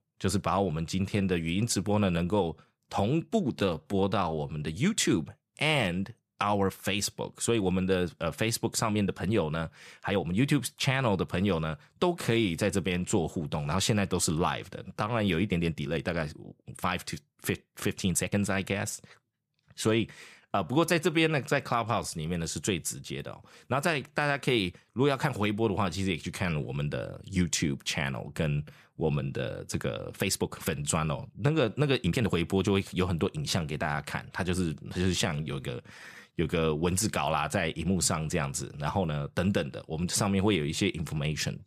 He he 同步的播到我们的 YouTube and our Facebook，所以我们的呃 Facebook 上面的朋友呢，还有我们 YouTube channel 的朋友呢，都可以在这边做互动。然后现在都是 Live 的，当然有一点点 delay，大概 five to fifteen seconds，I guess。所以啊、呃，不过在这边呢，在 Clubhouse 里面呢是最直接的、哦。那在大家可以如果要看回播的话，其实也可以去看我们的 YouTube channel 跟。我们的这个 Facebook 粉砖哦，那个那个影片的回播就会有很多影像给大家看，它就是它就是像有个有个文字稿啦在荧幕上这样子，然后呢等等的，我们上面会有一些 information